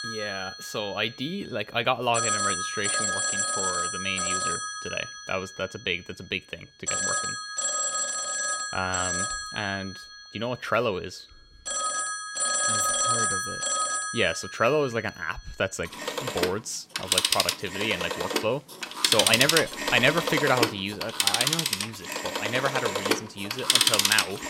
Yeah, so ID, like I got login and registration working for the main user today. That was that's a big that's a big thing to get working. Um and do you know what Trello is? i've heard of it yeah so trello is like an app that's like boards of like productivity and like workflow so yeah. i never i never figured out how to use it i, I know how to use it but i never had a reason to use it until now